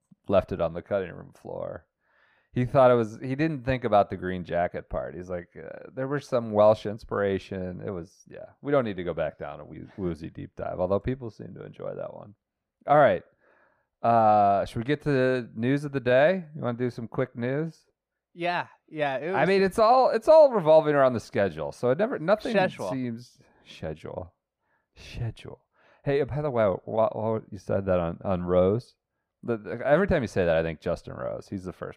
left it on the cutting room floor. He thought it was, he didn't think about the green jacket part. He's like, uh, there was some Welsh inspiration. It was, yeah. We don't need to go back down a woo- woozy deep dive, although people seem to enjoy that one. All right uh should we get to the news of the day you want to do some quick news yeah yeah it was- i mean it's all it's all revolving around the schedule so it never nothing schedule. seems schedule schedule hey by the way you said that on, on rose the, the, every time you say that i think justin rose he's the